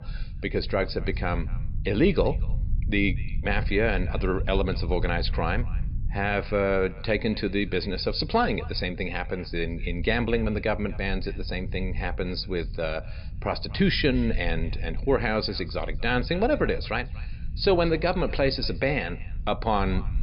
Because drugs have become illegal, the mafia and other elements of organized crime have uh, taken to the business of supplying it. The same thing happens in, in gambling when the government bans it. The same thing happens with uh, prostitution and, and whorehouses, exotic dancing, whatever it is, right? So, when the government places a ban upon